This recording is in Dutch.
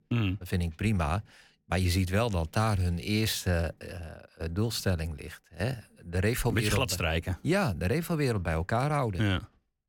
Mm. Dat vind ik prima. Maar je ziet wel dat daar hun eerste uh, doelstelling ligt. De reform- Een beetje gladstrijken. Ja, de revenwereld reform- bij elkaar houden. Ja.